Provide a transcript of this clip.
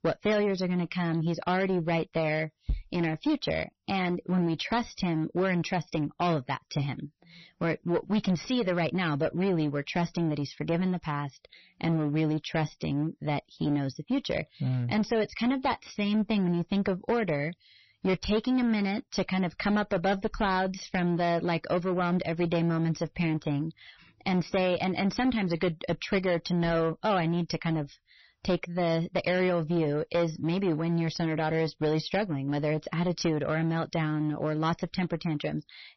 what failures are gonna come. He's already right there in our future. And when we trust him, we're entrusting all of that to him. We're, we can see the right now, but really we're trusting that he's forgiven the past and we're really trusting that he knows the future. Mm. And so it's kind of that same thing. When you think of order, you're taking a minute to kind of come up above the clouds from the like overwhelmed everyday moments of parenting. And say and, and sometimes a good a trigger to know, oh, I need to kind of take the, the aerial view is maybe when your son or daughter is really struggling, whether it's attitude or a meltdown or lots of temper tantrums,